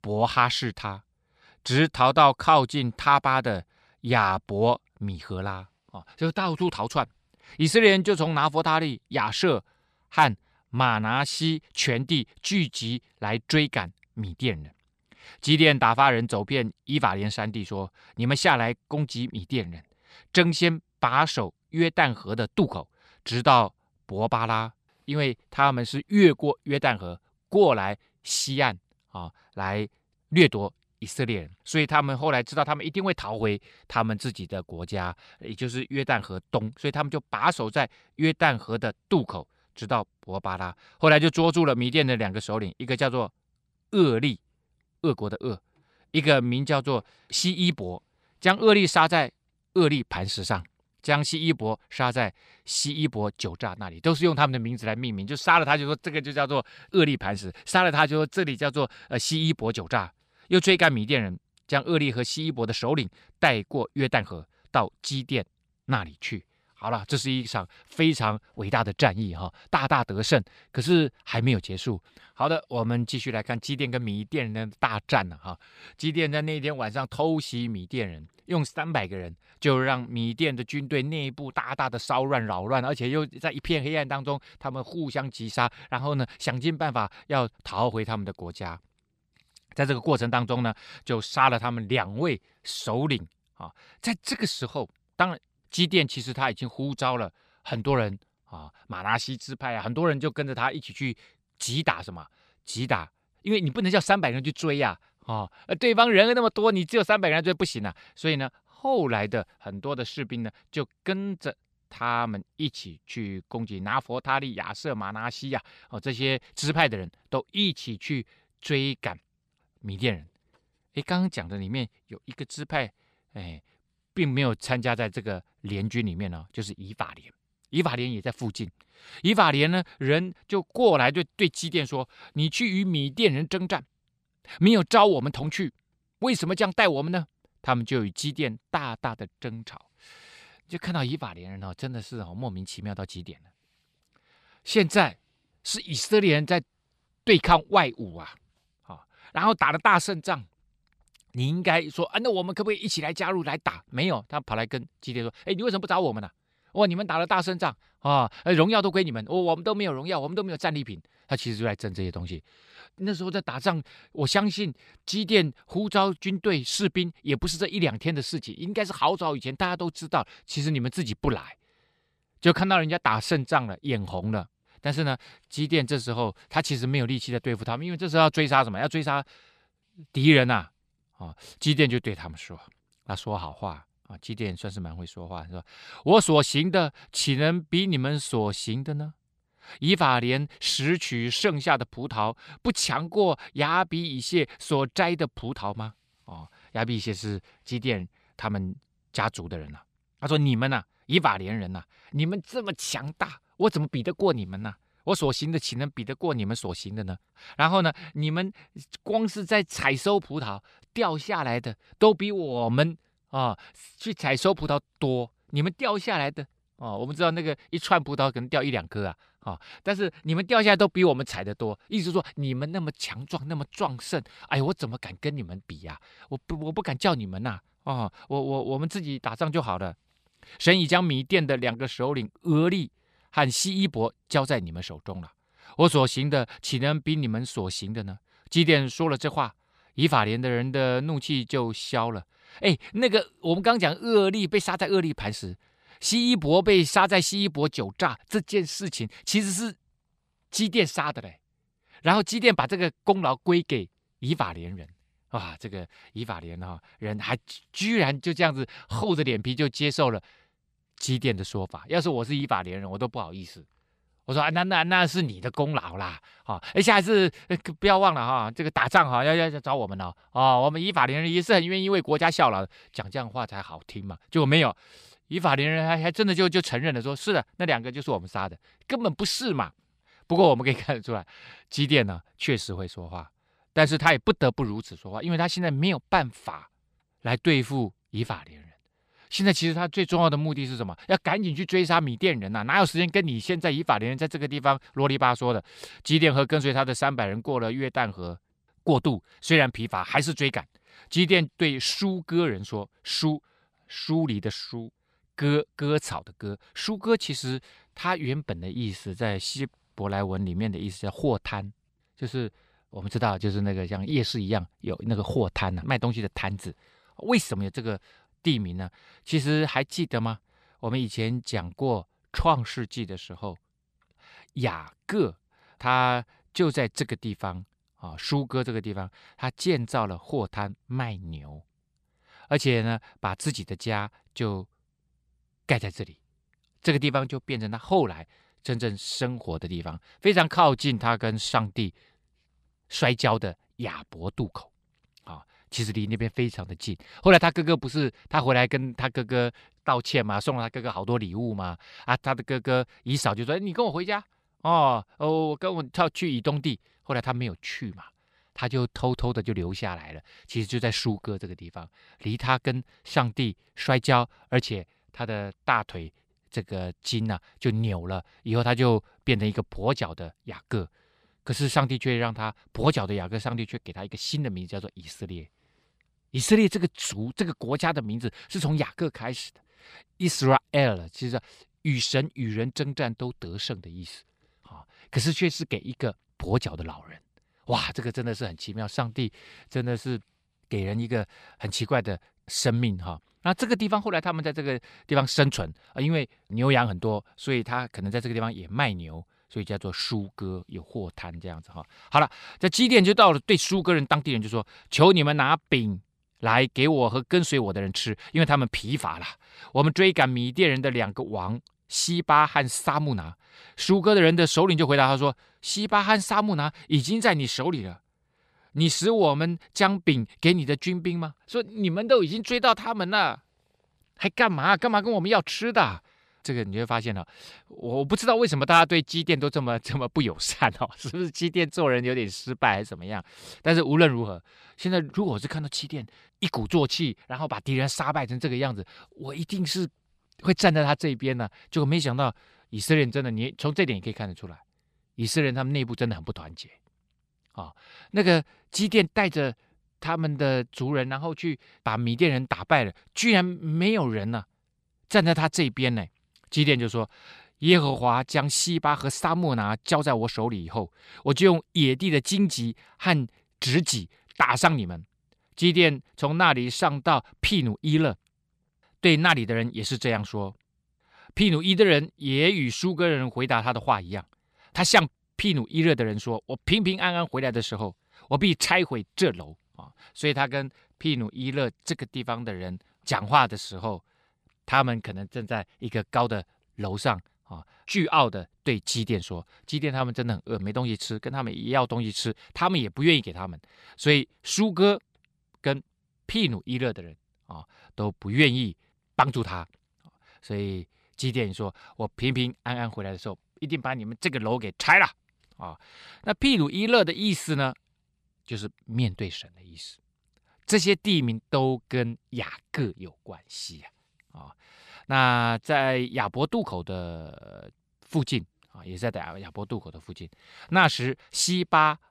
博哈士他，直逃到靠近他巴的亚伯米何拉、哦、就到处逃窜。以色列人就从拿佛他利、亚舍和马拿西全地聚集来追赶米甸人。机电打发人走遍伊法连山地，说：“你们下来攻击米甸人。”争先把守约旦河的渡口，直到伯巴拉，因为他们是越过约旦河过来西岸啊、哦，来掠夺以色列人，所以他们后来知道他们一定会逃回他们自己的国家，也就是约旦河东，所以他们就把守在约旦河的渡口，直到伯巴拉。后来就捉住了迷店的两个首领，一个叫做厄利，恶国的恶，一个名叫做西伊伯，将厄利杀在。厄利磐石上，将西一伯杀在西一伯酒炸那里，都是用他们的名字来命名。就杀了他，就说这个就叫做厄利磐石；杀了他，就说这里叫做呃西一伯酒炸又追赶缅甸人，将厄利和西一伯的首领带过约旦河，到基甸那里去。好了，这是一场非常伟大的战役哈，大大得胜，可是还没有结束。好的，我们继续来看基电跟米电人的大战了哈。基电在那天晚上偷袭米电人，用三百个人就让米电的军队内部大大的骚乱、扰乱，而且又在一片黑暗当中，他们互相击杀，然后呢，想尽办法要逃回他们的国家。在这个过程当中呢，就杀了他们两位首领啊。在这个时候，当然。基甸其实他已经呼召了很多人啊，马拉西支派啊，很多人就跟着他一起去击打什么？击打，因为你不能叫三百人去追呀、啊，啊，对方人那么多，你只有三百人追不行啊。所以呢，后来的很多的士兵呢，就跟着他们一起去攻击拿佛、塔利、亚瑟、马拉西亚、啊，哦、啊，这些支派的人都一起去追赶米甸人。诶，刚刚讲的里面有一个支派，诶、哎。并没有参加在这个联军里面呢、哦，就是以法联，以法联也在附近。以法联呢，人就过来就对对基电说：“你去与米甸人征战，没有招我们同去，为什么这样带我们呢？”他们就与基电大大的争吵，就看到以法联人呢、哦，真的是莫名其妙到极点了。现在是以色列人在对抗外武啊，啊，然后打了大胜仗。你应该说啊，那我们可不可以一起来加入来打？没有，他跑来跟基地说：“哎，你为什么不找我们呢、啊？哇，你们打了大胜仗啊、哦，荣耀都归你们，我、哦、我们都没有荣耀，我们都没有战利品。”他其实就来争这些东西。那时候在打仗，我相信基电呼召军队士兵也不是这一两天的事情，应该是好早以前大家都知道。其实你们自己不来，就看到人家打胜仗了，眼红了。但是呢，基电这时候他其实没有力气在对付他们，因为这时候要追杀什么？要追杀敌人呐、啊。啊、哦，基电就对他们说：“他说好话啊，基电算是蛮会说话。说我所行的，岂能比你们所行的呢？以法连拾取剩下的葡萄，不强过亚比以谢所摘的葡萄吗？哦，亚比以谢是基电他们家族的人了、啊。他说：‘你们呐、啊，以法连人呐、啊，你们这么强大，我怎么比得过你们呢、啊？’”我所行的岂能比得过你们所行的呢？然后呢，你们光是在采收葡萄掉下来的都比我们啊、哦、去采收葡萄多。你们掉下来的哦，我们知道那个一串葡萄可能掉一两颗啊，哦、但是你们掉下来都比我们采的多。意思说你们那么强壮，那么壮盛，哎呀，我怎么敢跟你们比呀、啊？我不我不敢叫你们呐、啊，哦，我我我们自己打仗就好了。神已将米店的两个首领俄利。和西一博交在你们手中了，我所行的岂能比你们所行的呢？机电说了这话，以法莲的人的怒气就消了。哎，那个我们刚讲厄利被杀在厄利盘时，西一博被杀在西一博酒炸这件事情，其实是机电杀的嘞。然后机电把这个功劳归给以法莲人，啊，这个以法莲哈、啊、人还居然就这样子厚着脸皮就接受了。机电的说法，要是我是依法连人，我都不好意思。我说啊，那那那是你的功劳啦，哈、哦！哎，下次、呃、不要忘了哈、哦，这个打仗哈要要要找我们呢，啊、哦，我们依法连人也是很愿意为国家效劳，讲这样话才好听嘛。就没有依法连人还还真的就就承认了说，说是的，那两个就是我们杀的，根本不是嘛。不过我们可以看得出来，机电呢确实会说话，但是他也不得不如此说话，因为他现在没有办法来对付依法连人。现在其实他最重要的目的是什么？要赶紧去追杀米甸人呐、啊！哪有时间跟你现在以法莲人在这个地方啰里吧嗦的？机电和跟随他的三百人过了约旦河，过渡虽然疲乏，还是追赶。机电对书歌人说：“书疏离的疏，割割草的割。书歌其实他原本的意思，在希伯来文里面的意思叫货摊，就是我们知道，就是那个像夜市一样有那个货摊呐、啊，卖东西的摊子。为什么有这个？”地名呢？其实还记得吗？我们以前讲过《创世纪》的时候，雅各他就在这个地方啊，舒哥这个地方，他建造了货摊卖牛，而且呢，把自己的家就盖在这里，这个地方就变成他后来真正生活的地方，非常靠近他跟上帝摔跤的雅博渡口。其实离那边非常的近。后来他哥哥不是他回来跟他哥哥道歉嘛，送了他哥哥好多礼物嘛。啊，他的哥哥一扫就说：“你跟我回家哦，哦，我跟我跳去以东地。”后来他没有去嘛，他就偷偷的就留下来了。其实就在苏哥这个地方，离他跟上帝摔跤，而且他的大腿这个筋啊就扭了，以后他就变成一个跛脚的雅各。可是上帝却让他跛脚的雅各，上帝却给他一个新的名字，叫做以色列。以色列这个族、这个国家的名字是从雅各开始的，Israel，其实与神、与人征战都得胜的意思。好、哦，可是却是给一个跛脚的老人。哇，这个真的是很奇妙，上帝真的是给人一个很奇怪的生命哈、哦。那这个地方后来他们在这个地方生存啊、呃，因为牛羊很多，所以他可能在这个地方也卖牛，所以叫做舒哥，有货摊这样子哈、哦。好了，这几点就到了，对舒哥人当地人就说：求你们拿饼。来给我和跟随我的人吃，因为他们疲乏了。我们追赶米店人的两个王西巴和沙木拿，舒哥的人的首领就回答他说：“西巴和沙木拿已经在你手里了，你使我们将饼给你的军兵吗？说你们都已经追到他们了，还干嘛？干嘛跟我们要吃的？”这个你会发现呢，我不知道为什么大家对基电都这么这么不友善哦，是不是基电做人有点失败还是怎么样？但是无论如何，现在如果我是看到基电一鼓作气，然后把敌人杀败成这个样子，我一定是会站在他这边呢、啊。结果没想到以色列真的，你从这点也可以看得出来，以色列他们内部真的很不团结啊、哦。那个基电带着他们的族人，然后去把缅甸人打败了，居然没有人呢、啊、站在他这边呢、欸。基殿就说：“耶和华将西巴和萨莫拿交在我手里以后，我就用野地的荆棘和知戟打伤你们。”基殿从那里上到庇努伊勒，对那里的人也是这样说。庇努伊的人也与苏格人回答他的话一样。他向庇努伊勒的人说：“我平平安安回来的时候，我必拆毁这楼。”啊，所以他跟庇努伊勒这个地方的人讲话的时候。他们可能正在一个高的楼上啊，巨傲的对基甸说：“基甸，他们真的很饿，没东西吃，跟他们要东西吃，他们也不愿意给他们。”所以苏哥跟庇努伊勒的人啊都不愿意帮助他。所以基电说：“我平平安安回来的时候，一定把你们这个楼给拆了。”啊，那庇努伊勒的意思呢，就是面对神的意思。这些地名都跟雅各有关系啊。啊，那在亚伯渡口的附近啊，也在亚亚伯渡口的附近。那时，西巴